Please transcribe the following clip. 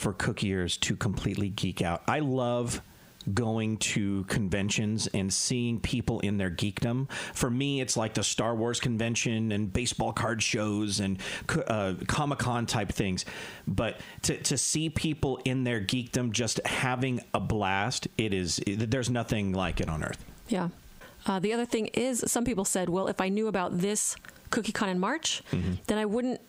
cookiers to completely geek out. I love going to conventions and seeing people in their geekdom. For me, it's like the Star Wars convention and baseball card shows and uh, Comic Con type things. But to to see people in their geekdom just having a blast, it is it, there's nothing like it on earth. Yeah. Uh, the other thing is, some people said, "Well, if I knew about this cookie con in March, mm-hmm. then I wouldn't